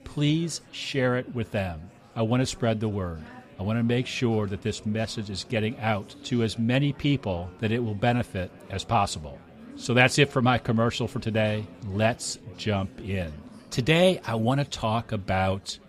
please share it with them. I want to spread the word. I want to make sure that this message is getting out to as many people that it will benefit as possible. So that's it for my commercial for today. Let's jump in. Today, I want to talk about